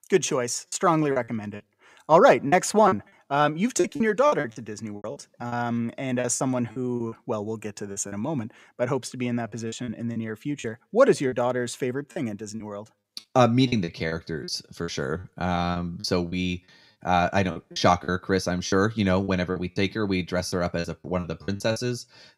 Good choice. Strongly recommend it. All right, next one. Um, you've taken your daughter to Disney World. Um, and as someone who, well, we'll get to this in a moment, but hopes to be in that position in the near future, what is your daughter's favorite thing at Disney World? Uh, meeting the characters, for sure. Um, so we, uh, I do know, shocker, Chris, I'm sure, you know, whenever we take her, we dress her up as a, one of the princesses.